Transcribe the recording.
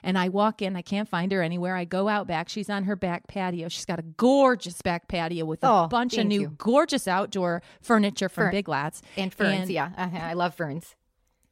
and I walk in. I can't find her anywhere. I go out back. She's on her back patio. She's got a gorgeous back patio with a oh, bunch of new, you. gorgeous outdoor furniture from Fern. Big Lots. And ferns. And- yeah. I love ferns.